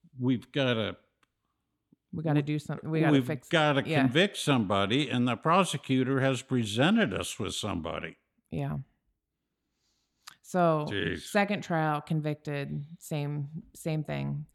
we've got a we got to we, do something we we've got to yeah. convict somebody and the prosecutor has presented us with somebody yeah so Jeez. second trial convicted same, same thing